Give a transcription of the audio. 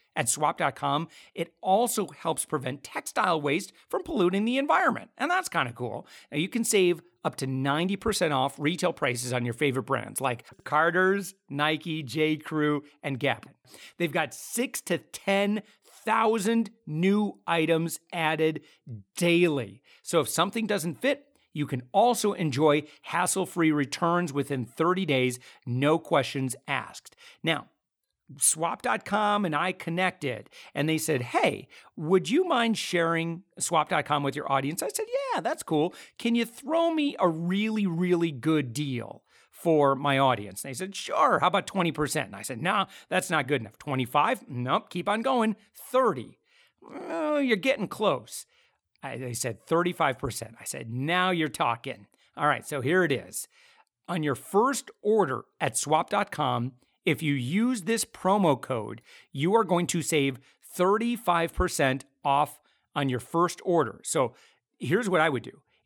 at swap.com, it also helps prevent textile waste from polluting the environment. And that's kind of cool. Now you can save up to 90% off retail prices on your favorite brands like Carter's, Nike, J. Crew, and Gap. They've got six to 10,000 new items added daily. So if something doesn't fit, you can also enjoy hassle free returns within 30 days, no questions asked. Now, swap.com and I connected and they said, Hey, would you mind sharing swap.com with your audience? I said, Yeah, that's cool. Can you throw me a really, really good deal for my audience? And they said, Sure, how about 20%? And I said, No, nah, that's not good enough. 25? Nope, keep on going. 30. Oh, you're getting close. I said 35%. I said, "Now you're talking." All right, so here it is. On your first order at swap.com, if you use this promo code, you are going to save 35% off on your first order. So, here's what I would do.